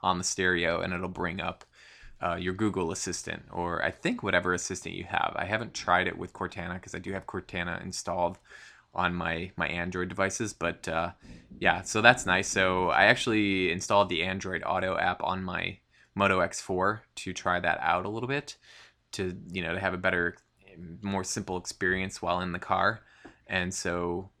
on the stereo, and it'll bring up uh, your Google Assistant, or I think whatever assistant you have. I haven't tried it with Cortana because I do have Cortana installed. On my my Android devices, but uh, yeah, so that's nice. So I actually installed the Android Auto app on my Moto X Four to try that out a little bit, to you know, to have a better, more simple experience while in the car. And so, uh,